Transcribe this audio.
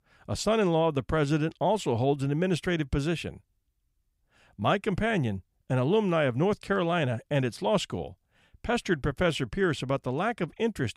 A son in law of the president also holds an administrative position. My companion, an alumni of North Carolina and its law school pestered Professor Pierce about the lack of interest